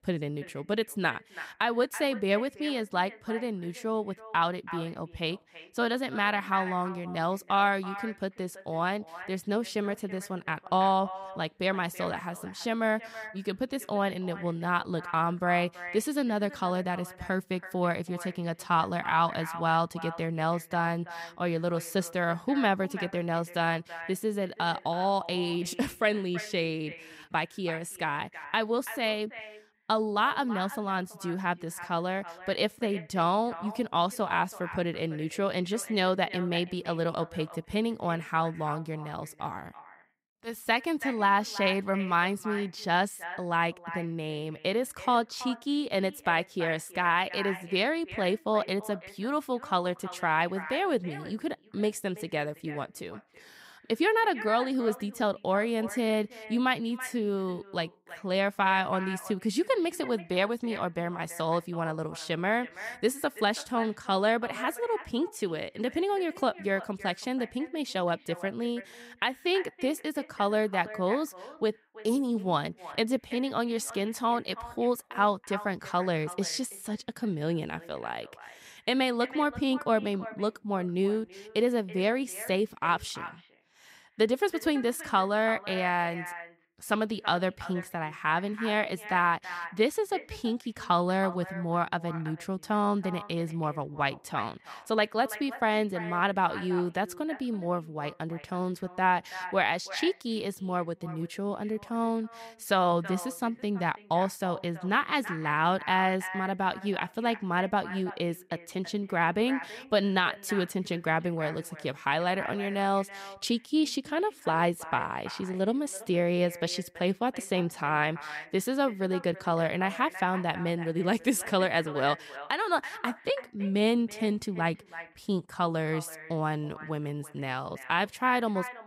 put it in neutral, but it's not. I would say, bear with me is like put it in neutral without it being opaque so it doesn't matter how long your nails are you can put this on there's no shimmer to this one at all like bare my soul that has some shimmer you can put this on and it will not look ombre this is another color that is perfect for if you're taking a toddler out as well to get their nails done or your little sister or whomever to get their nails done this is an uh, all age friendly shade by kiera sky i will say A lot of nail salons do have this color, but if they don't, you can also ask for put it in neutral and just know that it may be a little opaque depending on how long your nails are. The second to last shade reminds me just like the name. It is called Cheeky and it's by Kiera Sky. It is very playful and it's a beautiful color to try with. Bear with me. You could mix them together if you want to. If you're not a girly who is detailed oriented, you might need to like clarify on these two because you can mix it with Bear with Me or Bear My Soul if you want a little shimmer. This is a flesh tone color, but it has a little pink to it. And depending on your cl- your complexion, the pink may show up differently. I think this is a color that goes with anyone, and depending on your skin tone, it pulls out different colors. It's just such a chameleon. I feel like it may look more pink or it may look more nude. It is a very safe option. The difference between this color and some of the other pinks that I have in here is that this is a pinky color with more of a neutral tone than it is more of a white tone. So, like, let's be friends and Mod About You, that's going to be more of white undertones with that, whereas Cheeky is more with the neutral undertone. So, this is something that also is not as loud as Mod About You. I feel like Mod About You is attention grabbing, but not too attention grabbing where it looks like you have highlighter on your nails. Cheeky, she kind of flies by. She's a little mysterious, but She's playful at the same time. This is a really good color. And I have found that men really like this color as well. I don't know. I think men tend to like pink colors on women's nails. I've tried almost